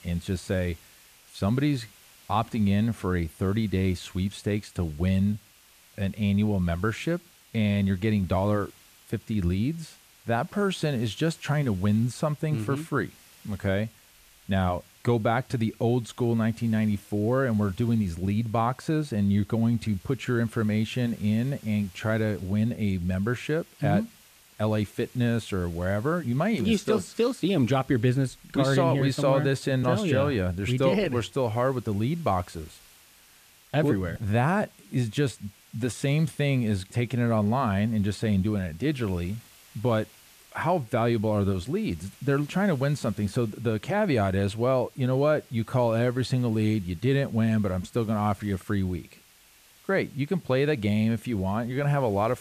and just say if somebody's opting in for a 30 day sweepstakes to win an annual membership and you're getting dollar 50 leads that person is just trying to win something mm-hmm. for free okay now go back to the old school, nineteen ninety four, and we're doing these lead boxes, and you're going to put your information in and try to win a membership mm-hmm. at LA Fitness or wherever. You might even you still still, st- still see them drop your business. Card we saw in here we somewhere. saw this in Australia. Australia. They're we still, did. We're still hard with the lead boxes everywhere. We're, that is just the same thing as taking it online and just saying doing it digitally, but. How valuable are those leads? They're trying to win something. So the caveat is well, you know what? You call every single lead. You didn't win, but I'm still going to offer you a free week. Great. You can play the game if you want. You're going to have a lot of